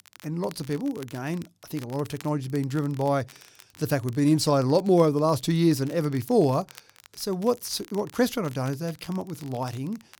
And lots of people, again, I think a lot of technology's been driven by the fact we've been inside a lot more over the last two years than ever before. So what's, what Crestron have done is they've come up with lighting